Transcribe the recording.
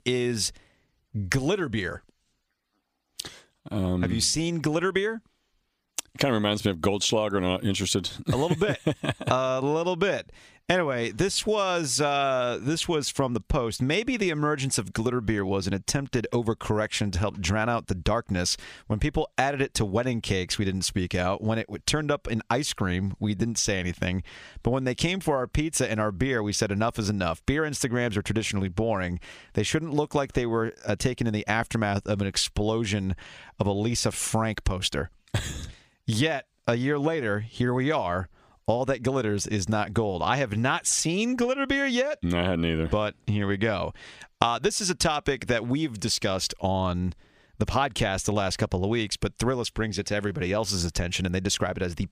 is Glitter Beer. Um, Have you seen Glitter Beer? Kind of reminds me of Goldschlager. I'm not interested. A little bit. a little bit. Anyway, this was uh, this was from the post. Maybe the emergence of glitter beer was an attempted overcorrection to help drown out the darkness. When people added it to wedding cakes, we didn't speak out. When it turned up in ice cream, we didn't say anything. But when they came for our pizza and our beer, we said enough is enough. Beer Instagrams are traditionally boring. They shouldn't look like they were uh, taken in the aftermath of an explosion of a Lisa Frank poster. Yet a year later, here we are. All that glitters is not gold. I have not seen glitter beer yet. No, I had neither. But here we go. Uh, this is a topic that we've discussed on the podcast the last couple of weeks, but Thrillist brings it to everybody else's attention and they describe it as the